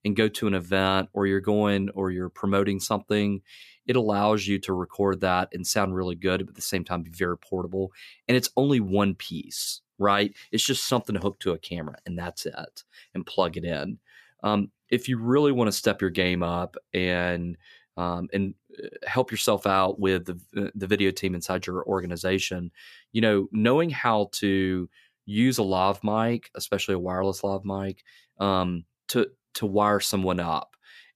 and go to an event or you're going or you're promoting something. It allows you to record that and sound really good, but at the same time, be very portable. And it's only one piece, right? It's just something hooked to a camera and that's it and plug it in. Um, if you really wanna step your game up and um, and help yourself out with the, the video team inside your organization you know knowing how to use a lav mic especially a wireless lav mic um, to to wire someone up